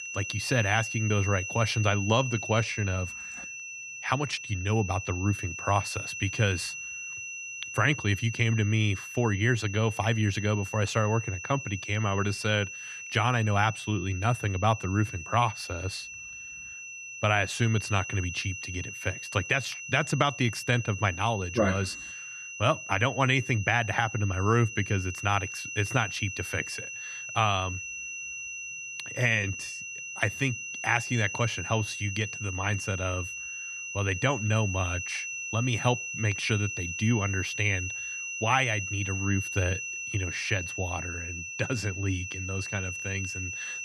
like you said asking those right questions I love the question of. How much do you know about the roofing process? Because, frankly, if you came to me four years ago, five years ago, before I started working at Company Cam, I would have said, "John, I know absolutely nothing about the roofing process." But I assume it's not going to be cheap to get it fixed. Like that's that's about the extent of my knowledge. Right. Was well, I don't want anything bad to happen to my roof because it's not ex- it's not cheap to fix it. Um, and I think asking that question helps you get to the mindset of well they don't know much let me help make sure that they do understand why i'd need a roof that you know sheds water and doesn't leak and those kind of things and